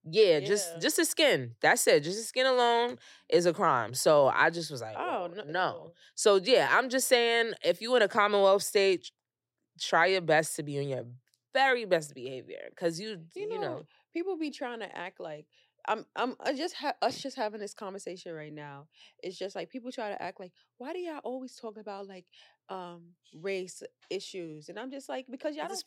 Yeah, yeah, just just a skin. That's it. Just a skin alone is a crime. So I just was like, oh well, no, no. no. So yeah, I'm just saying, if you in a Commonwealth state, try your best to be in your very best behavior, because you you, you know, know people be trying to act like. I'm I'm I just ha- us just having this conversation right now. It's just like people try to act like why do y'all always talk about like um race issues? And I'm just like because y'all just